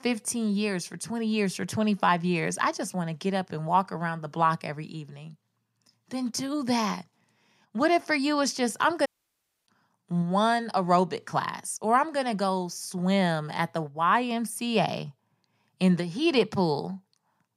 15 years for 20 years for 25 years i just want to get up and walk around the block every evening then do that what if for you it's just i'm gonna one aerobic class, or I'm gonna go swim at the YMCA in the heated pool